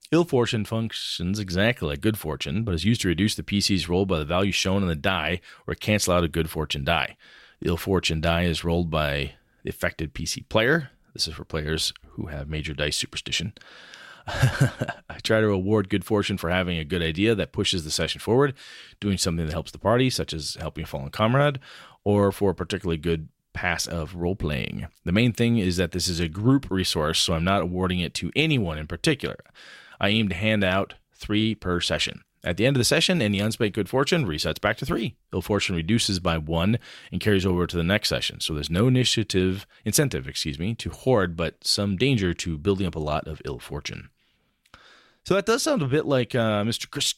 Ill fortune functions exactly like good fortune, but is used to reduce the PC's roll by the value shown on the die or cancel out a good fortune die. The ill fortune die is rolled by the affected PC player. This is for players who have major dice superstition. I try to award good fortune for having a good idea that pushes the session forward, doing something that helps the party such as helping a fallen comrade, or for a particularly good pass of role playing. The main thing is that this is a group resource, so I'm not awarding it to anyone in particular. I aim to hand out three per session. At the end of the session, any unspent good fortune resets back to three. Ill fortune reduces by one and carries over to the next session. So there's no initiative incentive, excuse me, to hoard, but some danger to building up a lot of ill fortune. So that does sound a bit like uh, Mr.